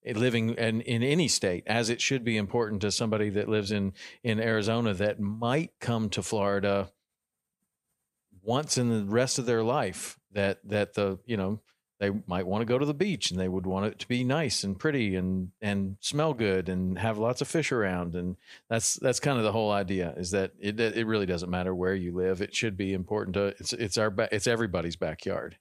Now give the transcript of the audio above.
Living in, in any state, as it should be important to somebody that lives in in Arizona that might come to Florida once in the rest of their life. That that the you know they might want to go to the beach and they would want it to be nice and pretty and and smell good and have lots of fish around. And that's that's kind of the whole idea. Is that it? it really doesn't matter where you live. It should be important to it's it's our it's everybody's backyard,